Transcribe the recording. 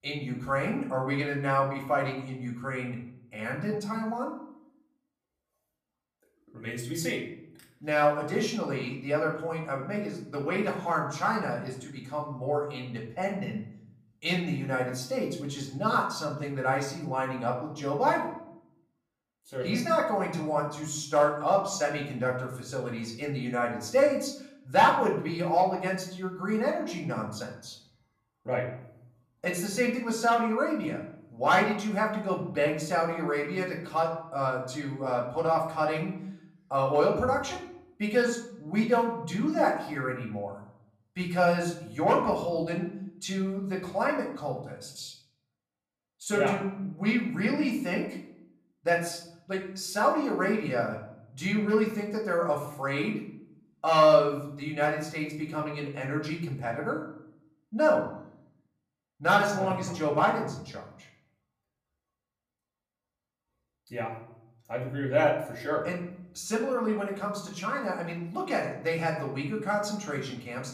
In Ukraine? Are we going to now be fighting in Ukraine and in Taiwan? Remains to be seen. Now, additionally, the other point I would make is the way to harm China is to become more independent in the United States, which is not something that I see lining up with Joe Biden. Certainly. He's not going to want to start up semiconductor facilities in the United States. That would be all against your green energy nonsense. Right. It's the same thing with Saudi Arabia. Why did you have to go beg Saudi Arabia to cut, uh, to uh, put off cutting uh, oil production? Because we don't do that here anymore. Because you're beholden to the climate cultists. So yeah. do we really think that's like Saudi Arabia? Do you really think that they're afraid of the United States becoming an energy competitor? No. Not as long uh, no. as Joe Biden's in charge. Yeah, I'd agree with that for sure. And similarly, when it comes to China, I mean, look at it. They had the Uyghur concentration camps